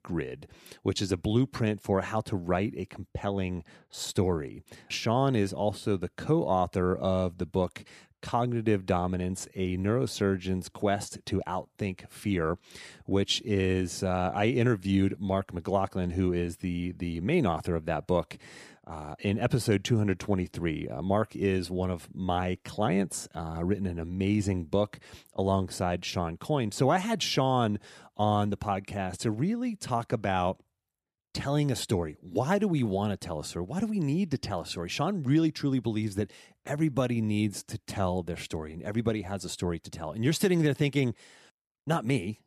Grid, which is a blueprint for how to write a compelling story. Sean is also the co-author of the book Cognitive Dominance: A Neurosurgeon's Quest to Outthink Fear, which is uh, I interviewed Mark McLaughlin, who is the the main author of that book. Uh, in episode 223, uh, Mark is one of my clients. Uh, written an amazing book alongside Sean Coyne. So I had Sean on the podcast to really talk about telling a story. Why do we want to tell a story? Why do we need to tell a story? Sean really truly believes that everybody needs to tell their story, and everybody has a story to tell. And you're sitting there thinking, "Not me,"